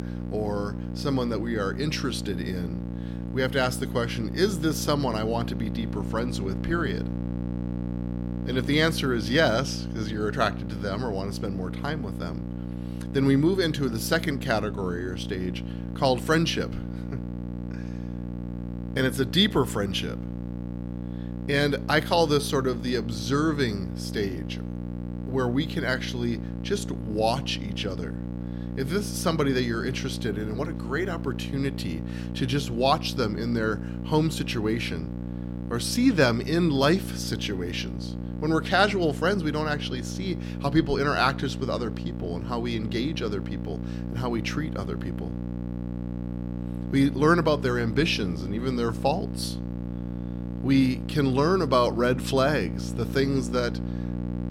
or someone that we are interested in, we have to ask the question is this someone I want to be deeper friends with, period? And if the answer is yes, because you're attracted to them or want to spend more time with them. Then we move into the second category or stage called friendship. and it's a deeper friendship. And I call this sort of the observing stage where we can actually just watch each other. If this is somebody that you're interested in, and what a great opportunity to just watch them in their home situation or see them in life situations. When we're casual friends, we don't actually see how people interact with other people and how we engage other people and how we treat other people. We learn about their ambitions and even their faults. We can learn about red flags, the things that